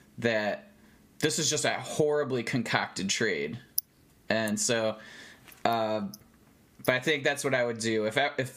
that this is just a horribly concocted trade, and so, uh, but I think that's what I would do. If I, if